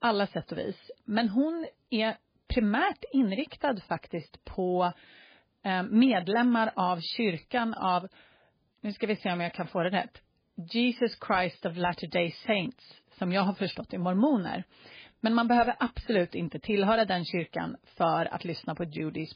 alla sätt och vis. Men hon är primärt inriktad faktiskt på eh, medlemmar av kyrkan av, nu ska vi se om jag kan få det rätt, Jesus Christ of Latter Day Saints som jag har förstått i mormoner. Men man behöver absolut inte tillhöra den kyrkan för att lyssna på Judys